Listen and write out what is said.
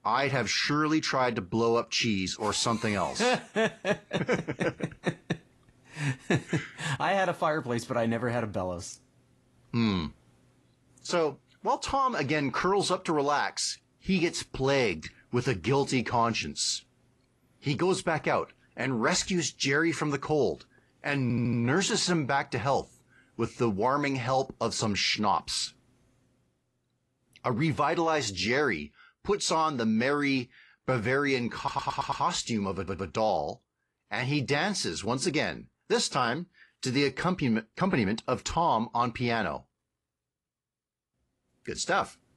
i'd have surely tried to blow up cheese or something else i had a fireplace but i never had a bellows Hmm. So while Tom again curls up to relax, he gets plagued with a guilty conscience. He goes back out and rescues Jerry from the cold and nurses him back to health with the warming help of some schnapps. A revitalized Jerry puts on the merry Bavarian costume of a doll and he dances once again, this time to the accompan- accompaniment of Tom on piano good stuff